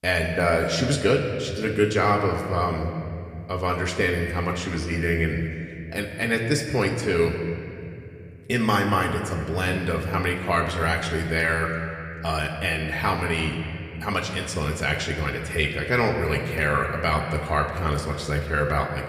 and uh she was good. She did a good job of um of understanding how much she was eating and and and at this point too, in my mind, it's a blend of how many carbs are actually there. Uh, and how many how much insulin it's actually going to take. Like I don't really care about the carb count as much as I care about